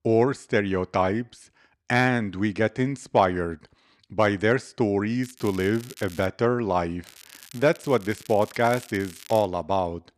or stereotypes, and we get inspired by their stories to live a better life. That's what this podcast is all about.